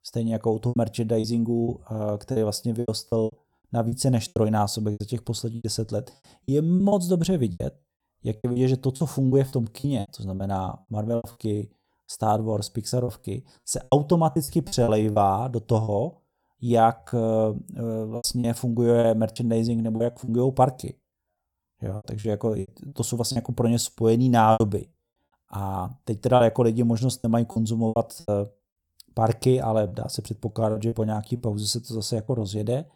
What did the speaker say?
stejně jako u toho merchandisingu, který vlastně vyrostl na více než trojnásobek za těch posledních deset let, je moc dobře vidět, jak je vidět, že to, co funguje v tom kině, to znamená Marvelovky, Star Wars, Pixarovky, se automaticky přelejvá do toho, jak vlastně funguje merchandising nebo jak fungují parky. Jo, takže jako je, to jsou vlastně jako pro ně spojené nádoby. A teď teda jako lidi možnost nemají konzumovat parky, ale dá se předpokládat, že po nějaký pauze se to zase jako rozjede,